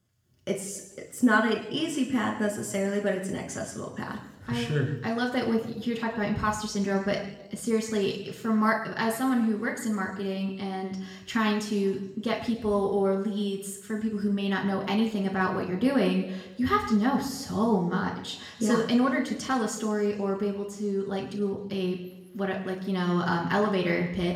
it's it's not an easy path necessarily, but it's an accessible path. For sure. I, I love that. With you're talking about imposter syndrome, but Seriously, for mar- as someone who works in marketing and trying to get people or leads from people who may not know anything about what you're doing, you have to know so much. Yeah. So in order to tell a story or be able to like do a what a, like you know um elevator